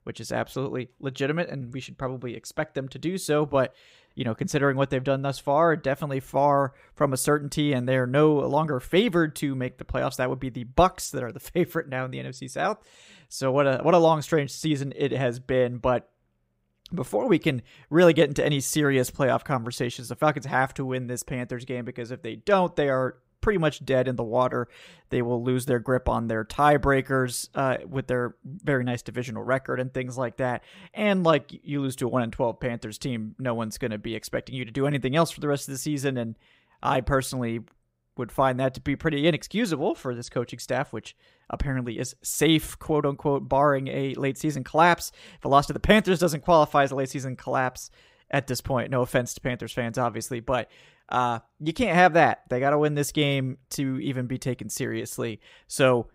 which is absolutely legitimate and we should probably expect them to do so, but you know, considering what they've done thus far, definitely far from a certainty and they're no longer favored to make the playoffs. That would be the Bucks that are the favorite now in the NFC South. So what a what a long strange season it has been, but before we can really get into any serious playoff conversations, the Falcons have to win this Panthers game because if they don't, they are Pretty much dead in the water. They will lose their grip on their tiebreakers uh, with their very nice divisional record and things like that. And like you lose to a 1 12 Panthers team, no one's going to be expecting you to do anything else for the rest of the season. And I personally would find that to be pretty inexcusable for this coaching staff, which apparently is safe, quote unquote, barring a late season collapse. If a loss to the Panthers doesn't qualify as a late season collapse at this point, no offense to Panthers fans, obviously, but. Uh, you can't have that. They gotta win this game to even be taken seriously. So